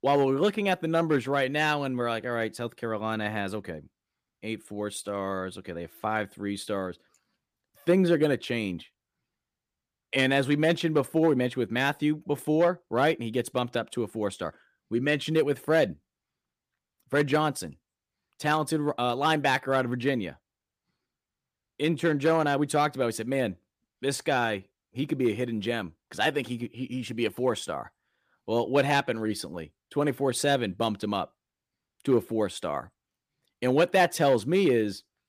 while we're looking at the numbers right now and we're like all right, South Carolina has okay, Eight four stars. Okay, they have five three stars. Things are going to change. And as we mentioned before, we mentioned with Matthew before, right? And he gets bumped up to a four star. We mentioned it with Fred, Fred Johnson, talented uh, linebacker out of Virginia. Intern Joe and I, we talked about. We said, "Man, this guy, he could be a hidden gem because I think he, could, he he should be a four star." Well, what happened recently? Twenty four seven bumped him up to a four star. And what that tells me is